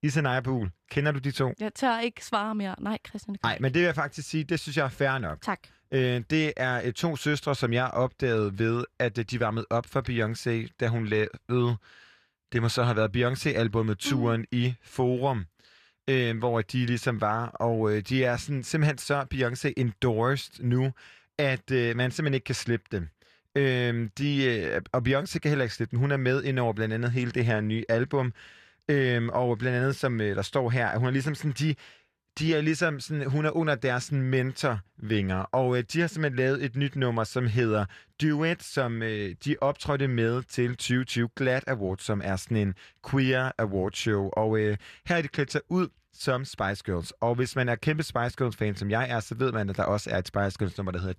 Issa Nejapul, kender du de to? Jeg tager ikke svare mere. Nej, Christian. Nej, men det vil jeg faktisk sige, det synes jeg er fair nok. Tak. Øh, det er to søstre, som jeg opdagede ved, at de var med op for Beyoncé, da hun lavede, det må så have været, Beyoncé-albummet Turen mm. i Forum, øh, hvor de ligesom var, og øh, de er sådan, simpelthen så Beyoncé-endorsed nu, at øh, man simpelthen ikke kan slippe dem. Øh, de, øh, og Beyoncé kan heller ikke slippe dem. Hun er med ind over blandt andet hele det her nye album, Øhm, og blandt andet, som øh, der står her, at hun er, ligesom sådan, de, de er, ligesom sådan, hun er under deres sådan, mentorvinger. Og øh, de har simpelthen lavet et nyt nummer, som hedder Duet, som øh, de optrådte med til 2020 Glad Award, som er sådan en queer-award-show. Og øh, her er de klædt sig ud som Spice Girls. Og hvis man er kæmpe Spice Girls-fan, som jeg er, så ved man, at der også er et Spice Girls-nummer, der hedder